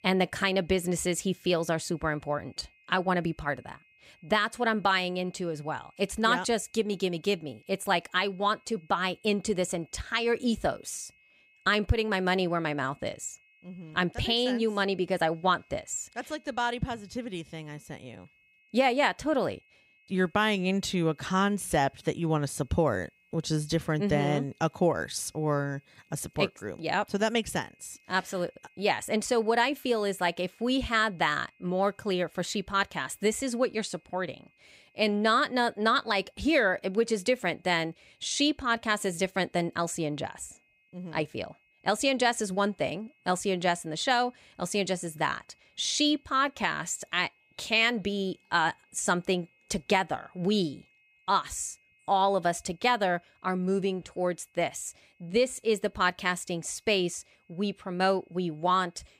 and the kind of businesses he feels are super important. I wanna be part of that. That's what I'm buying into as well. It's not yep. just give me, give me, give me. It's like I want to buy into this entire ethos. I'm putting my money where my mouth is. Mm-hmm. I'm paying sense. you money because I want this. That's like the body positivity thing I sent you. Yeah, yeah, totally. You're buying into a concept that you wanna support. Which is different mm-hmm. than a course or a support group. Yeah, so that makes sense. Absolutely. Yes. And so what I feel is like if we had that more clear for she podcast, this is what you're supporting and not not, not like here, which is different than she podcast is different than LC and Jess. Mm-hmm. I feel. LC and Jess is one thing. LC and Jess in the show. LC and Jess is that. She podcast at, can be uh, something together. We, us. All of us together are moving towards this. This is the podcasting space we promote, we want,